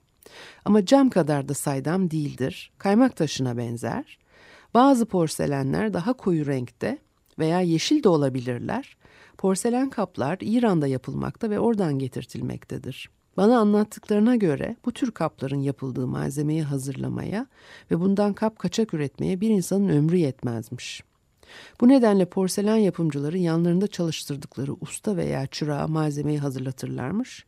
Ama cam kadar da saydam değildir. Kaymak taşına benzer. Bazı porselenler daha koyu renkte veya yeşil de olabilirler. Porselen kaplar İran'da yapılmakta ve oradan getirtilmektedir. Bana anlattıklarına göre bu tür kapların yapıldığı malzemeyi hazırlamaya ve bundan kap kaçak üretmeye bir insanın ömrü yetmezmiş. Bu nedenle porselen yapımcıları yanlarında çalıştırdıkları usta veya çırağa malzemeyi hazırlatırlarmış.